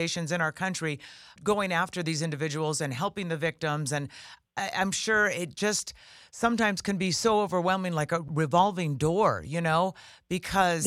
in our country, going after these individuals and helping the victims. And I- I'm sure it just sometimes can be so overwhelming, like a revolving door, you know,